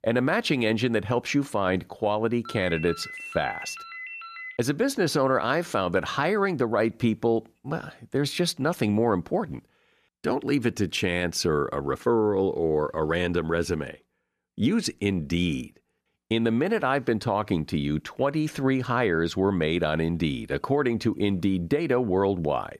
and a matching engine that helps you find quality candidates fast. As a business owner, I've found that hiring the right people, well, there's just nothing more important. Don't leave it to chance or a referral or a random resume. Use Indeed. In the minute I've been talking to you, 23 hires were made on Indeed, according to Indeed data